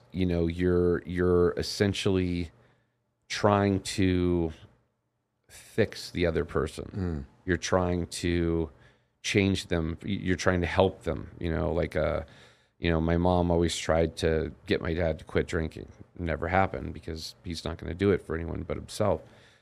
you know you're you're essentially trying to fix the other person. Mm. You're trying to change them. You're trying to help them. You know, like a, you know, my mom always tried to get my dad to quit drinking. It never happened because he's not going to do it for anyone but himself.